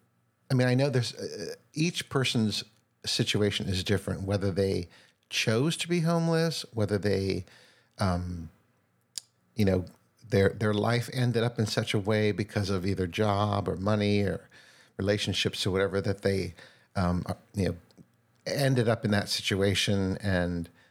i mean i know there's uh, each person's situation is different whether they chose to be homeless whether they um, you know their their life ended up in such a way because of either job or money or relationships or whatever that they um, you know ended up in that situation and